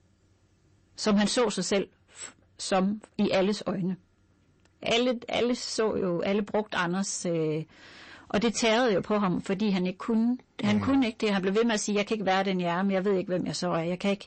som han så sig selv f- som i alles øjne. Alle, alle så jo, alle brugte Anders, øh, og det tærede jo på ham, fordi han ikke kunne han mm. kunne ikke det. Han blev ved med at sige, jeg kan ikke være den jeg er, men jeg ved ikke, hvem jeg så er. Jeg, kan ikke,